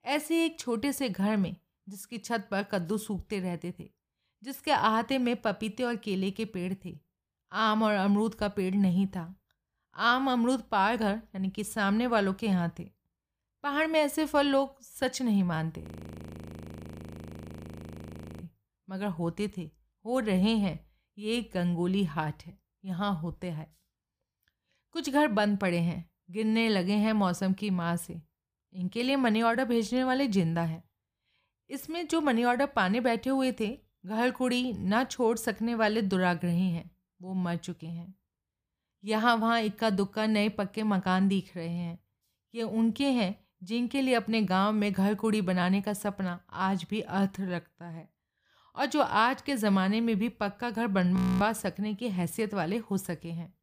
ऐसे एक छोटे से घर में जिसकी छत पर कद्दू सूखते रहते थे जिसके आहते में पपीते और केले के पेड़ थे आम और अमरूद का पेड़ नहीं था आम अमरूद पार घर यानी कि सामने वालों के यहाँ थे पहाड़ में ऐसे फल लोग सच नहीं मानते मगर होते थे हो रहे हैं ये गंगोली हाट है यहाँ होते हैं कुछ घर बंद पड़े हैं गिरने लगे हैं मौसम की माँ से इनके लिए मनी ऑर्डर भेजने वाले जिंदा हैं। इसमें जो मनी ऑर्डर पाने बैठे हुए थे घर कुड़ी ना छोड़ सकने वाले दुराग्रही हैं वो मर चुके हैं यहाँ वहाँ इक्का दुक्का नए पक्के मकान दिख रहे हैं ये उनके हैं जिनके लिए अपने गांव में घर कुड़ी बनाने का सपना आज भी अर्थ रखता है और जो आज के ज़माने में भी पक्का घर बनवा सकने की हैसियत वाले हो सके हैं